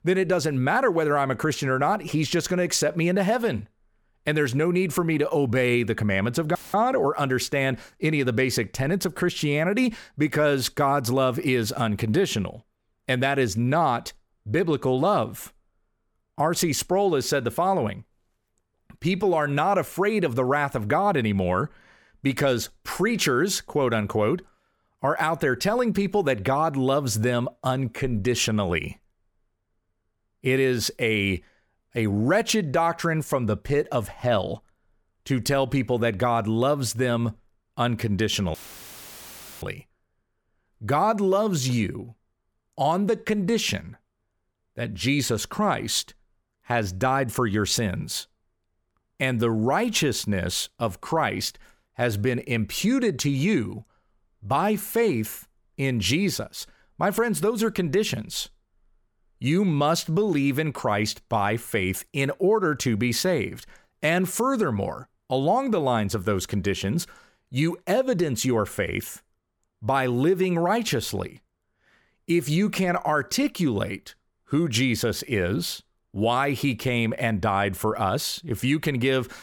then it doesn't matter whether I'm a Christian or not. He's just going to accept me into heaven. And there's no need for me to obey the commandments of God or understand any of the basic tenets of Christianity because God's love is unconditional. And that is not biblical love. R.C. Sproul has said the following. People are not afraid of the wrath of God anymore because preachers, quote unquote, are out there telling people that God loves them unconditionally. It is a, a wretched doctrine from the pit of hell to tell people that God loves them unconditionally. God loves you on the condition that Jesus Christ has died for your sins. And the righteousness of Christ has been imputed to you by faith in Jesus. My friends, those are conditions. You must believe in Christ by faith in order to be saved. And furthermore, along the lines of those conditions, you evidence your faith by living righteously. If you can articulate who Jesus is, why he came and died for us, if you can give